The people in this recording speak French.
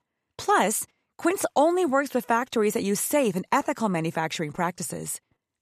Plus, Quince only works with factories that use safe and ethical manufacturing practices